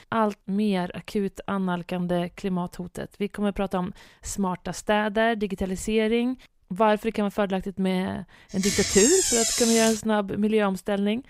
allt mer akut analkande klimathotet. Vi kommer att prata om smarta städer, digitalisering, varför det kan vara fördelaktigt med en diktatur för att kunna göra en snabb miljöomställning,